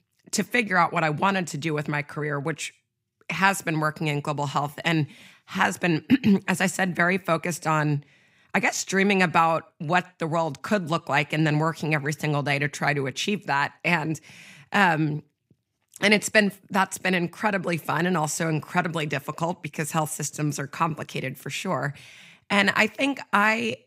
to figure out what I wanted to do with my career, which has been working in global health and has been, as I said, very focused on, I guess, dreaming about what the world could look like and then working every single day to try to achieve that. And, um, and it's been that's been incredibly fun and also incredibly difficult because health systems are complicated for sure and i think i